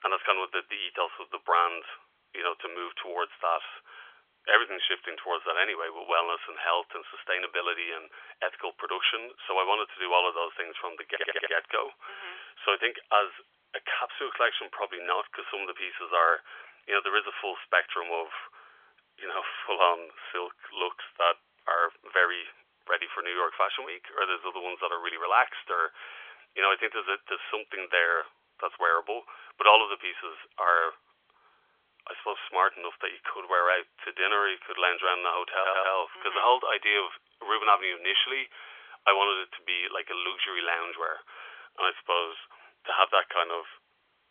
And that's kind of what the, the ethos of the brand you know to move towards that everything's shifting towards that anyway with wellness and health and sustainability and ethical production so i wanted to do all of those things from the get go mm-hmm. so i think as a capsule collection probably not because some of the pieces are you know there is a full spectrum of you know full on silk looks that are very ready for new york fashion week or there's other ones that are really relaxed or you know i think there's a there's something there that's wearable but all of the pieces are I suppose smart enough that you could wear out to dinner, or you could lounge around in a hotel. Because mm-hmm. the whole idea of Reuben Avenue initially, I wanted it to be like a luxury lounge loungewear. And I suppose to have that kind of,